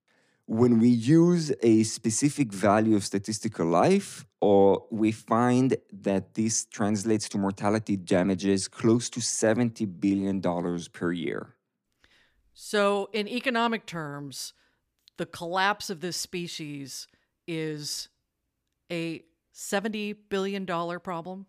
When we use a specific value of statistical life, or we find that this translates to mortality damages close to $70 billion per year. So, in economic terms, the collapse of this species is a $70 billion problem?